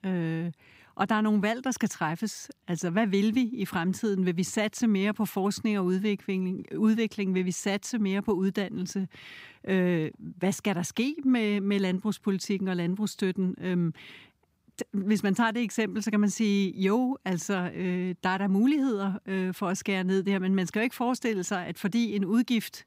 Øh, og der er nogle valg, der skal træffes. Altså, hvad vil vi i fremtiden? Vil vi satse mere på forskning og udvikling? udvikling? Vil vi satse mere på uddannelse? Øh, hvad skal der ske med med landbrugspolitikken og landbrugsstøtten? Øh, hvis man tager det eksempel, så kan man sige, jo, altså, øh, der er der muligheder øh, for at skære ned det her, men man skal jo ikke forestille sig, at fordi en udgift